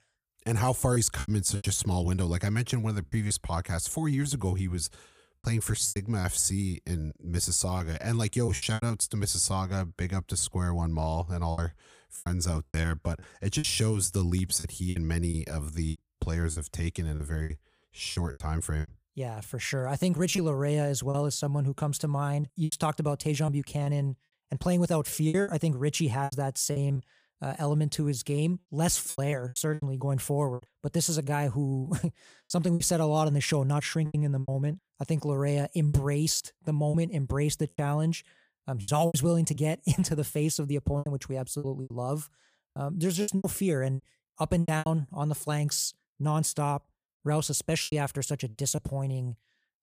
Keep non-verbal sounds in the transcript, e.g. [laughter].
and how far he's come in such a small window. Like I mentioned one of the previous podcasts. four years ago, he was playing for Sigma FC in Mississauga. And like, yo, shout outs to Mississauga, big up to Square One Mall and all our friends out there. But it just shows the leaps that he and many of the players have taken in a very short time frame. Yeah, for sure. I think Richie Lorea as well is someone who comes to mind. You've talked about Tejon Buchanan and playing without fear. I think Richie has that same uh, element to his game. Less flair, certainly going forward. But this is a guy who, [laughs] something we've said a lot on the show, not shrinking in the moment. I think Lorea embraced the moment, embraced the challenge. Um, he's always willing to get into the face of the opponent, which we absolutely love. Um, there's just no fear and up and down on the flanks, nonstop. Rouse, especially after such a disappointing